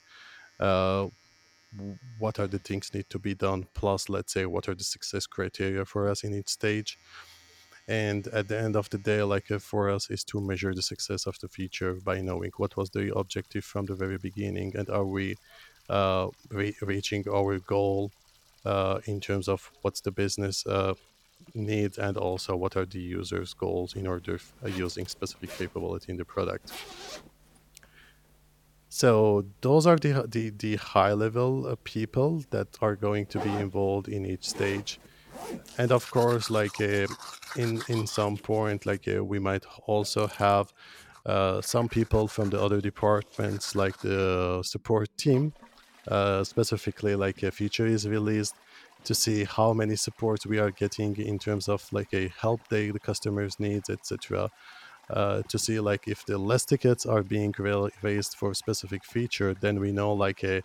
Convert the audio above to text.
what are the things need to be done? Plus, let's say, what are the success criteria for us in each stage? And at the end of the day, like uh, for us, is to measure the success of the feature by knowing what was the objective from the very beginning, and are we. Uh, re- reaching our goal uh, in terms of what's the business uh, needs and also what are the user's goals in order of uh, using specific capability in the product. So those are the, the, the high level uh, people that are going to be involved in each stage. And of course, like uh, in, in some point, like uh, we might also have uh, some people from the other departments, like the support team uh, specifically like a feature is released to see how many supports we are getting in terms of like a help day the customers needs etc uh, to see like if the less tickets are being raised for a specific feature then we know like a